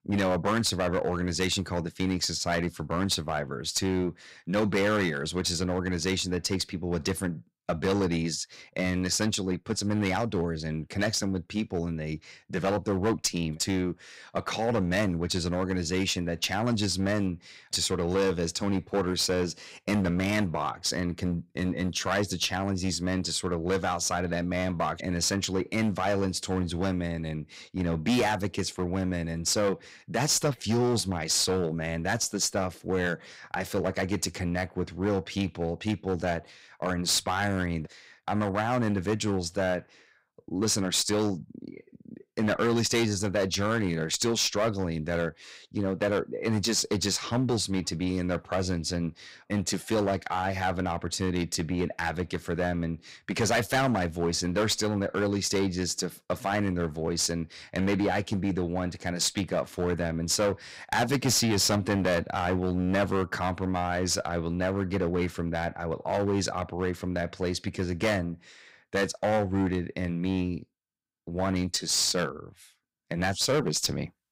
you know, a burn survivor organization called the Phoenix Society for Burn Survivors, to no barriers, which is an organization that takes people with different abilities and essentially puts them in the outdoors and connects them with people. And they develop their rope team to a call to men, which is an organization that challenges men to sort of live as Tony Porter says in the man box and can, and, and tries to challenge these men to sort of live outside of that man box and essentially end violence towards women and, you know, be advocates for women. And so that stuff fuels my soul, man. That's the stuff where I feel like I get to connect with real people, people that are inspiring. I'm around individuals that, listen, are still. In the early stages of that journey, they're still struggling. That are, you know, that are, and it just, it just humbles me to be in their presence and, and to feel like I have an opportunity to be an advocate for them. And because I found my voice and they're still in the early stages to finding their voice, and, and maybe I can be the one to kind of speak up for them. And so advocacy is something that I will never compromise. I will never get away from that. I will always operate from that place because, again, that's all rooted in me wanting to serve and that service to me